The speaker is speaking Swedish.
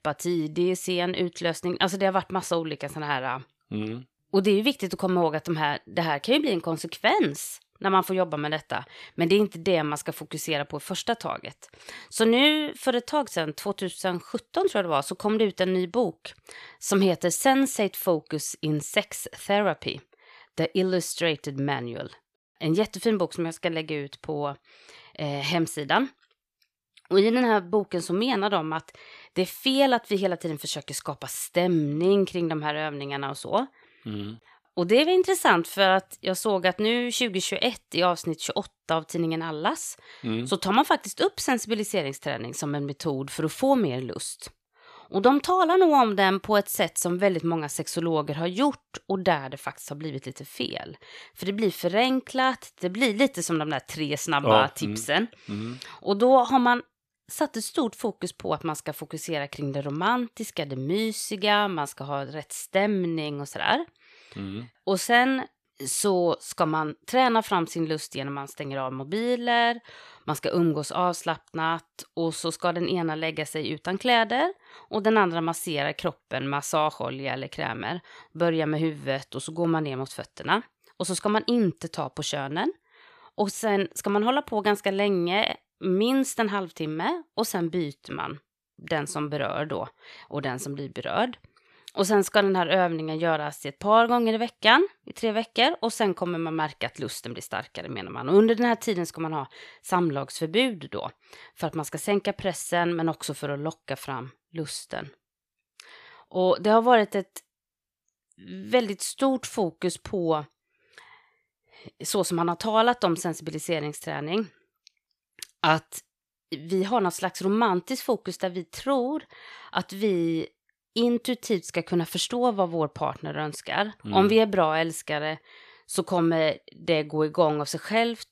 tidigt, se en utlösning... Alltså, det har varit massa olika... Såna här. Mm. Och det är att att komma ihåg viktigt de det här kan ju bli en konsekvens när man får jobba med detta, men det är inte det man ska fokusera på. första taget. Så nu för ett tag sen, 2017, tror jag det var, så kom det ut en ny bok som heter Sensate Focus in Sex Therapy – The Illustrated Manual. En jättefin bok som jag ska lägga ut på eh, hemsidan. Och I den här boken så menar de att det är fel att vi hela tiden försöker skapa stämning kring de här övningarna. och så- mm. Och Det var intressant, för att jag såg att nu 2021 i avsnitt 28 av tidningen Allas mm. så tar man faktiskt upp sensibiliseringsträning som en metod för att få mer lust. Och De talar nog om den på ett sätt som väldigt många sexologer har gjort och där det faktiskt har blivit lite fel. För det blir förenklat, det blir lite som de där tre snabba ja, tipsen. Mm. Mm. Och då har man satt ett stort fokus på att man ska fokusera kring det romantiska, det mysiga, man ska ha rätt stämning och sådär. Mm. Och Sen så ska man träna fram sin lust genom att stänga av mobiler. Man ska umgås avslappnat. och så ska Den ena lägga sig utan kläder. och Den andra masserar kroppen med massageolja eller krämer. Börja med huvudet och så går man ner mot fötterna. och så ska man inte ta på könen. och Sen ska man hålla på ganska länge, minst en halvtimme. och Sen byter man den som berör då och den som blir berörd. Och sen ska den här övningen göras ett par gånger i veckan i tre veckor och sen kommer man märka att lusten blir starkare menar man. Och Under den här tiden ska man ha samlagsförbud då för att man ska sänka pressen men också för att locka fram lusten. Och det har varit ett väldigt stort fokus på så som man har talat om sensibiliseringsträning att vi har något slags romantisk fokus där vi tror att vi intuitivt ska kunna förstå vad vår partner önskar. Mm. Om vi är bra älskare så kommer det gå igång av sig